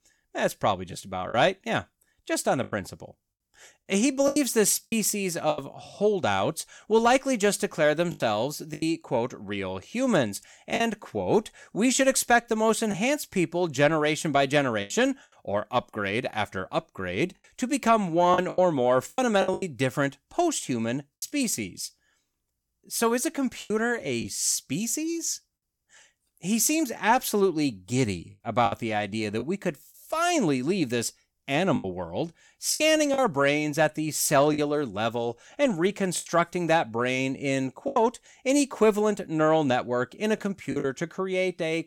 That's probably just about right. Yeah, just on the principle. He believes the species of holdouts will likely just declare themselves the quote, real humans, and quote we should expect the most enhanced people generation by generation or upgrade after upgrade to become one or more fundamentally different post human species. So is a computer a species? He seems absolutely giddy about the idea that we could finally leave this animal world, scanning our brains at the cellular level and reconstructing that brain in, quote, an equivalent neural network in a computer to create a,